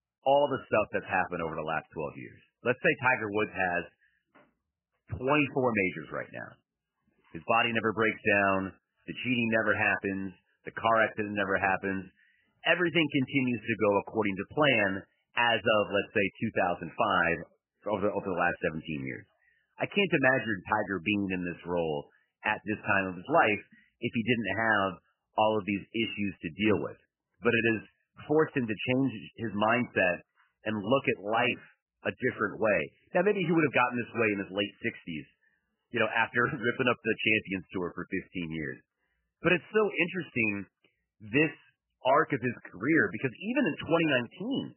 all the stuff that's happened over the last twelve years. Let's say Tiger Woods has twenty-four majors right now. His body never breaks down. The cheating never happens. The car accident never happens. Everything continues to go according to plan. As of let's say two thousand five, over the, over the last seventeen years, I can't imagine Tiger being in this role at this time of his life if he didn't have all of these issues to deal with. But it is. Forced him to change his mindset and look at life a different way. Now, maybe he would have gotten this way in his late 60s, you know, after ripping up the Champions Tour for 15 years. But it's so interesting, this arc of his career, because even in 2019,